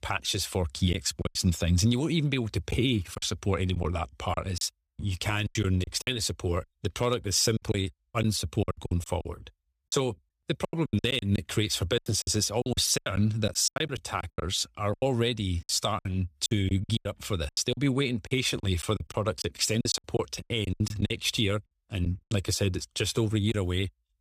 patches for key exploits and things, and you won't even be able to pay for support anymore. That part is you can during the extended support, the product is simply unsupported going forward. So. The problem then it creates for businesses it's almost certain that cyber attackers are already starting to gear up for this. They'll be waiting patiently for the products to extend the support to end next year. and like I said, it's just over a year away,